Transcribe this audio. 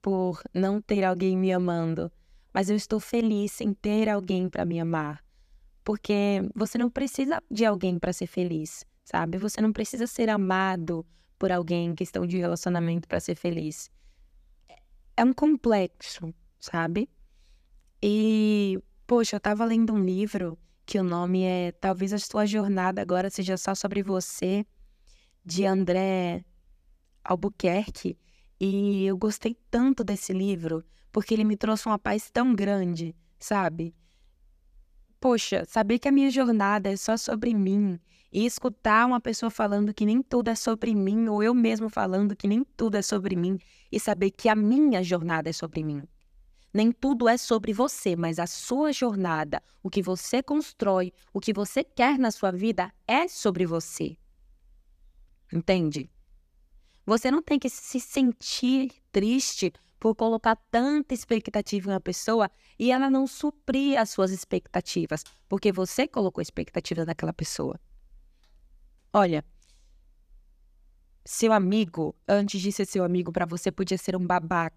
por não ter alguém me amando, mas eu estou feliz em ter alguém para me amar, porque você não precisa de alguém para ser feliz, sabe? Você não precisa ser amado por alguém em questão de relacionamento para ser feliz é um complexo, sabe? E poxa, eu tava lendo um livro que o nome é Talvez a sua jornada agora seja só sobre você, de André Albuquerque, e eu gostei tanto desse livro porque ele me trouxe uma paz tão grande, sabe? Poxa, saber que a minha jornada é só sobre mim e escutar uma pessoa falando que nem tudo é sobre mim ou eu mesmo falando que nem tudo é sobre mim e saber que a minha jornada é sobre mim. Nem tudo é sobre você, mas a sua jornada, o que você constrói, o que você quer na sua vida é sobre você. Entende? Você não tem que se sentir triste por colocar tanta expectativa em uma pessoa e ela não suprir as suas expectativas, porque você colocou expectativas naquela pessoa. Olha, seu amigo, antes de ser seu amigo, para você podia ser um